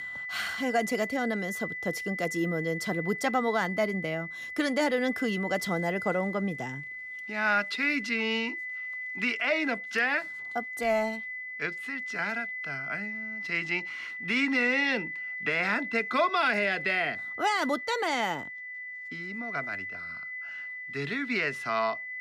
하여간 제가 태어나면서부터 지금까지 이모는 저를 못 잡아먹어 안달인데요. 그런데 하루는 그 이모가 전화를 걸어온 겁니다. 야 최희진, 네 애인 없제? 없제? 없을 줄 알았다. 아휴 최희진, 네는 내한테 고마워해야 돼. 왜못 담아? 이모가 말이다. 네를 위해서